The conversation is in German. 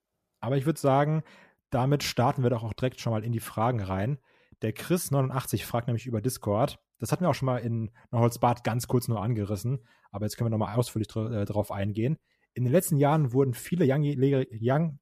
Aber ich würde sagen, damit starten wir doch auch direkt schon mal in die Fragen rein. Der Chris 89 fragt nämlich über Discord. Das hatten wir auch schon mal in Holzbad ganz kurz nur angerissen, aber jetzt können wir nochmal ausführlich dr- drauf eingehen. In den letzten Jahren wurden